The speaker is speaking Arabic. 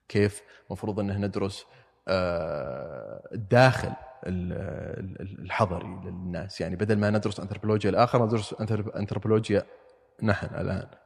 كيف مفروض أنه ندرس آه، داخل الحضري للناس يعني بدل ما ندرس انثروبولوجيا الاخر ندرس انثروبولوجيا نحن الان